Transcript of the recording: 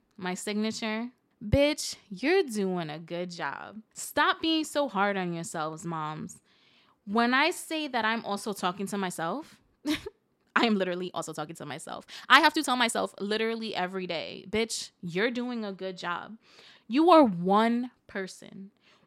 my signature, bitch, you're doing a good job. Stop being so hard on yourselves, moms. When I say that, I'm also talking to myself. I am literally also talking to myself. I have to tell myself literally every day, bitch, you're doing a good job. You are one person,